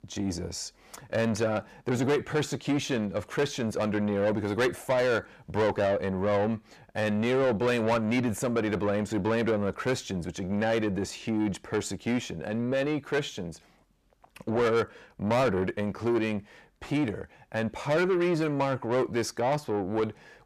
jesus and uh, there was a great persecution of christians under nero because a great fire broke out in rome and nero blamed, wanted, needed somebody to blame so he blamed it on the christians which ignited this huge persecution and many christians were martyred including peter and part of the reason mark wrote this gospel would